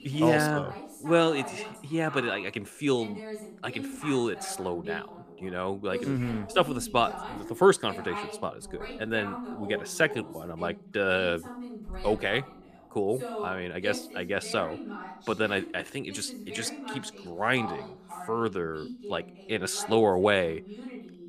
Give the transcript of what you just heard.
Yeah. Also. Well, it's... Yeah, but it, I, I can feel. I can feel it slow down, you know, like mm-hmm. stuff with the spot. The first confrontation with the spot is good. And then we get a second one. I'm like, Duh, okay, cool. I mean, I guess I guess so. But then I, I think it just it just keeps grinding further, like in a slower way.